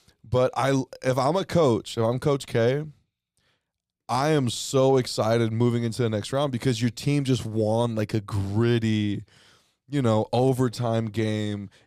But I if I'm a coach, if I'm Coach K, I am so excited moving into the next round because your team just won like a gritty, you know, overtime game